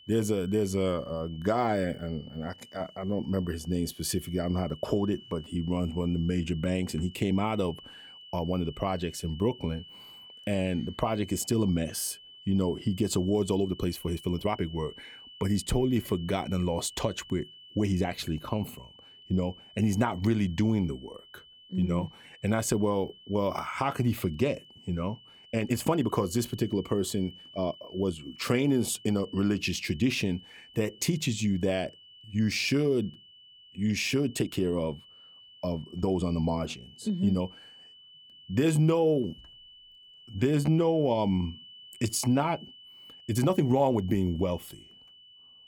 There's a there's a, a guy, and, and I, I don't remember his name specifically. I don't know how to quote it, but he runs one of the major banks, and he came out of uh, one of the projects in Brooklyn. And the project is still a mess. You know, he gets awards all over the place for his philanthropic work, but he's totally forgotten and lost touch with where he's actually come from you know and he's not really doing the work you mm-hmm. know and i said well well how could he forget you know and it's funny because this particular person uh, was trained in, in a religious tradition that teaches you that you should you should take care of, of those on the margins mm-hmm. you know there's no there's no um, it's not it, there's nothing wrong with being wealthy